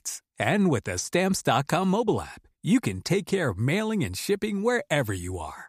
And with the Stamps.com mobile app, you can take care of mailing and shipping wherever you are.